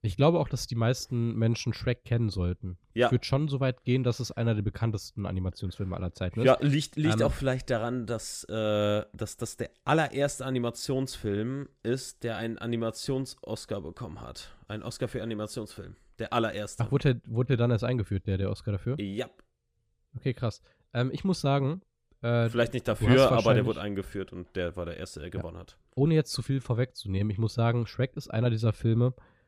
Ich glaube auch, dass die meisten Menschen Shrek kennen sollten. Ja. Wird schon so weit gehen, dass es einer der bekanntesten Animationsfilme aller Zeiten ist. Ja, liegt, liegt ähm, auch vielleicht daran, dass äh, das dass der allererste Animationsfilm ist, der einen Animations-Oscar bekommen hat. Ein Oscar für Animationsfilm. Der allererste. Ach, wurde der, wurde der dann erst eingeführt, der, der Oscar dafür? Ja. Okay, krass. Ähm, ich muss sagen. Äh, vielleicht nicht dafür, aber der wurde eingeführt und der war der Erste, der ja. gewonnen hat. Ohne jetzt zu viel vorwegzunehmen, ich muss sagen, Shrek ist einer dieser Filme,